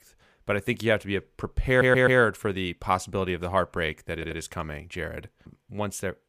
but i think you have to be prepared for the possibility of the heartbreak that is coming jared once they're